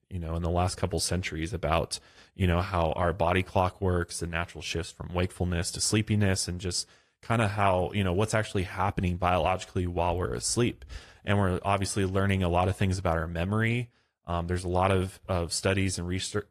you know, in the last couple centuries about you know how our body clock works and natural shifts from wakefulness to sleepiness, and just kind of how you know what's actually happening biologically while we're asleep. And we're obviously learning a lot of things about our memory. Um, there's a lot of, of studies and